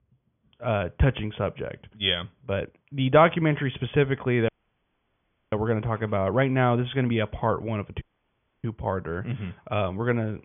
uh, touching subject yeah but the documentary specifically that we're gonna talk about right now this is gonna be a part one of a two-parter mm-hmm. um, we're gonna